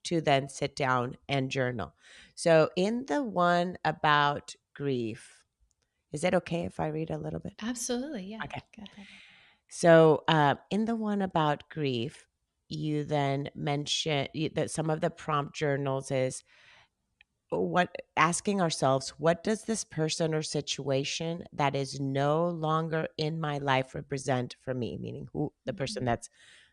to then sit down and journal. So, in the one about grief, is it okay if I read a little bit? Absolutely. Yeah. Okay. Go ahead. So, uh, in the one about grief, you then mention that some of the prompt journals is what asking ourselves what does this person or situation that is no longer in my life represent for me meaning who the person that's